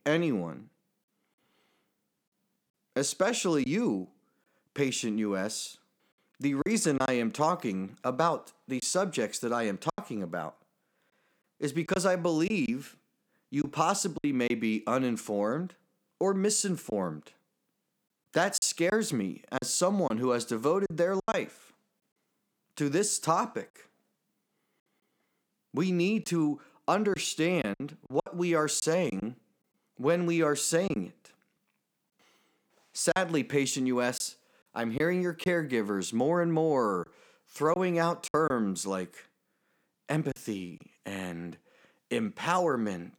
anyone. Especially you, patient US. The reason I am talking about the subjects that I am talking about is because I believe you possibly may be uninformed or misinformed. That scares me as someone who has devoted their life to this topic. We need to understand what we are saying when we are saying it. Sadly, Patient US, I'm hearing your caregivers more and more throwing out terms like empathy and